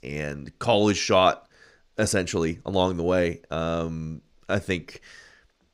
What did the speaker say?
and call his shot essentially along the way um, i think